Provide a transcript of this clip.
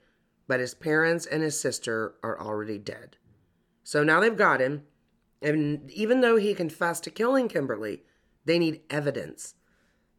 but his parents and his sister are already dead. So, now they've got him, and even though he confessed to killing Kimberly, they need evidence